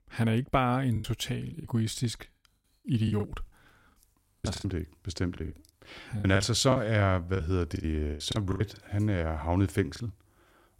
han er ikke bare en total egoistisk idiot. Bestemt altså, ikke. Bestemt ikke. Han, Men altså, så er hvad hedder det, så Red, han er havnet fængsel,